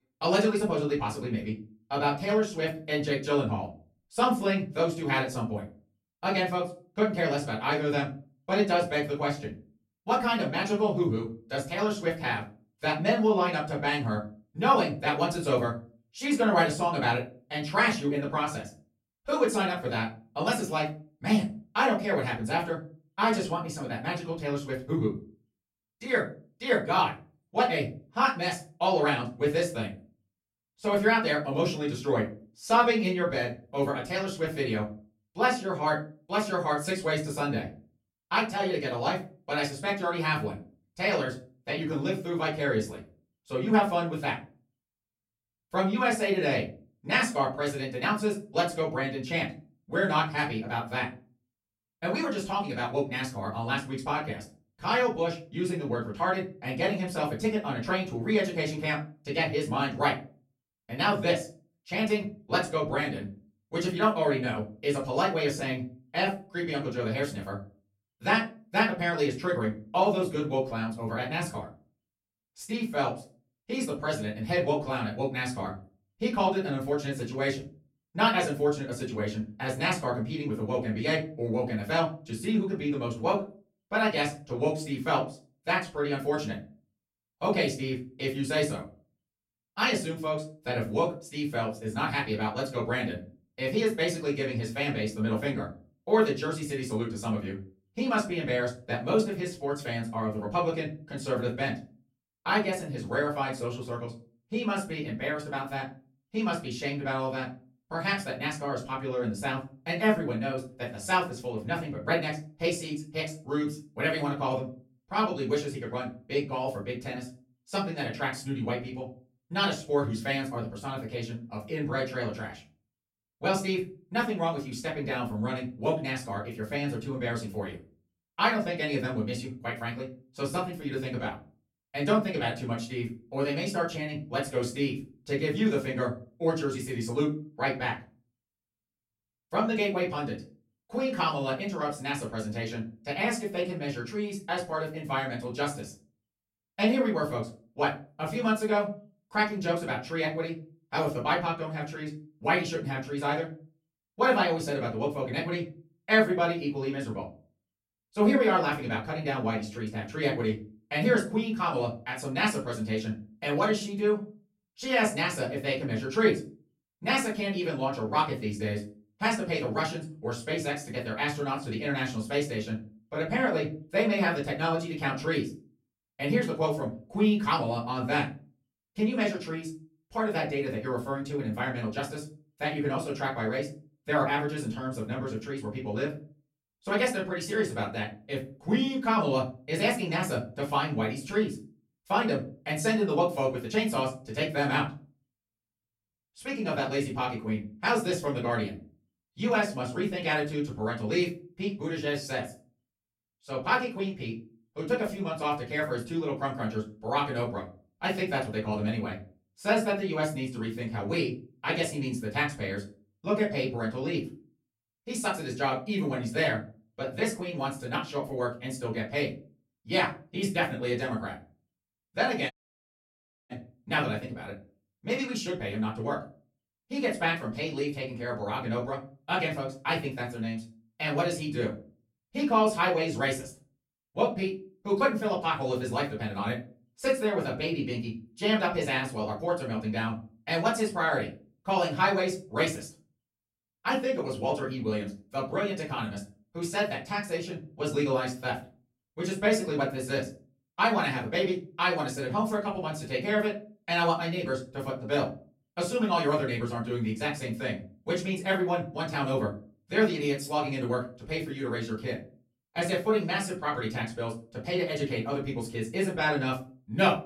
allegedly, supposedly, possibly, maybe, about Taylor Swift and Jake Gyllenhaal some fling those two had at some point again folks couldn't care less about either of them but it does beg the question what kind of magical hoo hoo does taylor swift have that men will line up to bang her knowing that once it's over she's going to write a song about it and trash you in the process who would sign up for that unless it's like man i don't care what happens after. I just want me some of that magical Taylor Swift hoo hoo. Dear, dear God, what a hot mess all around with this thing. So, if you're out there emotionally destroyed, sobbing in your bed over a Taylor Swift video, bless your heart, bless your heart, six ways to Sunday. I tell you to get a life, but I suspect you already have one. Taylor's. That you can live through vicariously. So you have fun with that. From USA Today, NASCAR president denounces Let's Go Brandon Chant. We're not happy about that. And we were just talking about woke NASCAR on last week's podcast Kyle Bush using the word retarded and getting himself a ticket on a train to a re education camp to get his mind right. And now this, chanting let's go, Brandon, which if you don't already know, is a polite way of saying F creepy Uncle Joe the hair sniffer. That that apparently is triggering all those good woke clowns over at NASCAR. Steve Phelps, he's the president and head woke clown at woke NASCAR. He called it an unfortunate situation. Not as unfortunate a situation. As NASCAR competing with the woke NBA or woke NFL to see who can be the most woke, but I guess to woke Steve Phelps, that's pretty unfortunate. Okay, Steve, if you say so. I assume, folks, that if woke Steve Phelps is not happy about Let's Go Brandon, if he is basically giving his fan base the middle finger or the Jersey City salute to some of you, he must be embarrassed. That most of his sports fans are of the Republican conservative bent. I guess in his rarefied social circles, he must be embarrassed about that. He must be shamed about all that. Perhaps that NASCAR is popular in the South, and everyone knows that the South is full of nothing but rednecks, hayseeds, hicks, rubes, whatever you want to call them. Probably wishes he could run big golf or big tennis. Something that attracts snooty white people, not a sport whose fans are the personification of inbred trailer trash. Well, Steve, nothing wrong with you stepping down from running woke NASCAR if your fans are too embarrassing for you. I don't think any of them would miss you, quite frankly, so something for you to think about. And don't think about it too much, Steve, or they may start chanting, Let's Go, Steve, to give you the finger. Or Jersey City salute, right back. From the Gateway Pundit Queen Kamala interrupts NASA presentation to ask if they can measure trees as part of environmental justice. And here we were, folks, what, a few months ago, cracking jokes about tree equity? How if the BIPOC don't have trees, Whitey shouldn't have trees either? What have I always said about the woke folk inequity? equity? Everybody equally miserable. So here we are laughing about cutting down Whitey's trees to have tree equity. And here is Queen Kamala at some NASA presentation. And what does she do? She asks NASA if they can measure trees. NASA can't even launch a rocket these days, has to pay the Russians or SpaceX to get their astronauts to the International Space Station. But apparently, they may have the technology to count trees. And here's the quote from Queen Kamala on that. Can you measure trees? Part of that data that you're referring to in environmental justice, that you can also track by race, there are averages in terms of numbers of trees where people live. So I guess they're pretty serious about that if Queen Kamala is asking NASA to find Whitey's trees. Find them and send in the woke folk with the chainsaws to take them out. Speaking of that lazy pocket queen, how's this from The Guardian? US must rethink attitude to parental leave, Pete Buttigieg says. So, Pocket Queen Pete, who took a few months off to care for his two little crumb crunchers, Barack and Oprah, I think that's what they call them anyway. Says that the US needs to rethink how we, I guess he means the taxpayers, look at paid parental leave. He sucks at his job even when he's there, but this queen wants to not show up for work and still get paid. Yeah, he's definitely a Democrat. Then again, now that I think about it, maybe we should pay him not to work. He gets back from paid leave taking care of Barack and Oprah. Again, folks, I think that's their names. And what does he do? He calls highways racist. Woke Pete, who couldn't fill a pothole if his life depended on it, sits there with a baby binky jammed up his ass while our ports are melting down. And what's his priority? Calling highways racist. I think it was Walter E. Williams, the brilliant economist, who said that taxation. Was legalized theft, which is basically what this is. I wanna have a baby, I wanna sit at home for a couple months to take care of it, and I want my neighbors to foot the bill. Assuming all your other neighbors aren't doing the exact same thing, which means everyone one town over, they're the idiots slogging into work to pay for you to raise your kid. As if footing massive property tax bills to pay to educate other people's kids isn't bad enough. No,